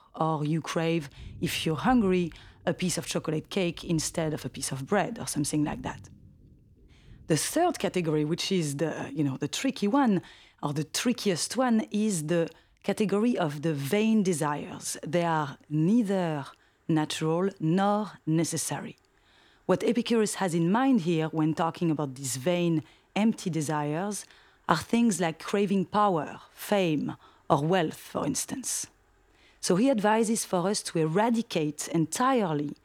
or you crave if you're hungry. A piece of chocolate cake instead of a piece of bread, or something like that. The third category, which is the, you know, the tricky one, or the trickiest one, is the category of the vain desires. They are neither natural nor necessary. What Epicurus has in mind here when talking about these vain, empty desires, are things like craving power, fame or wealth, for instance. So, he advises for us to eradicate entirely